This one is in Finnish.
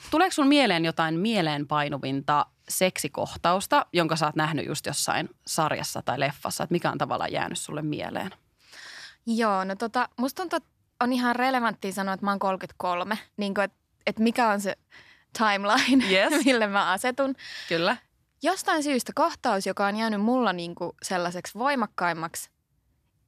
Tuleeko sun mieleen jotain mieleenpainuvinta seksikohtausta, jonka saat oot nähnyt just jossain sarjassa tai leffassa? Että mikä on tavallaan jäänyt sulle mieleen? Joo, no tota, musta tuntuu, että on ihan relevanttia sanoa, että mä oon 33. Niin että et mikä on se timeline, yes. mille mä asetun. Kyllä. Jostain syystä kohtaus, joka on jäänyt mulla niin kuin sellaiseksi voimakkaimmaksi,